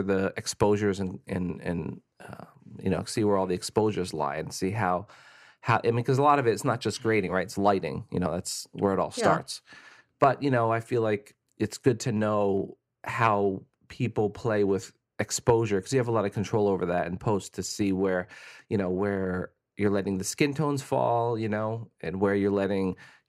the exposures and and, and uh, you know see where all the exposures lie and see how how, I mean, because a lot of it, it's not just grading, right? It's lighting. You know, that's where it all starts. Yeah. But, you know, I feel like it's good to know how people play with exposure because you have a lot of control over that and post to see where, you know, where you're letting the skin tones fall, you know, and where you're letting